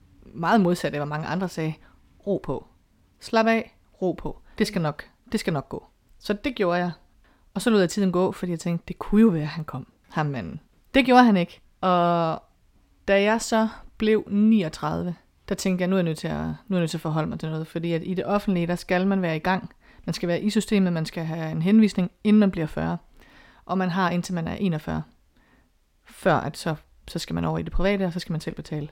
meget modsat af, hvad mange andre sagde, ro på, slap af, ro på, det skal nok, det skal nok gå. Så det gjorde jeg, og så lod jeg tiden gå, fordi jeg tænkte, det kunne jo være, at han kom, ham manden. Det gjorde han ikke, og da jeg så blev 39, der tænkte jeg, nu er jeg nødt til at, nu er nødt til at forholde mig til noget, fordi at i det offentlige, der skal man være i gang, man skal være i systemet, man skal have en henvisning, inden man bliver 40. Og man har, indtil man er 41. Før, at så, så skal man over i det private, og så skal man selv at betale.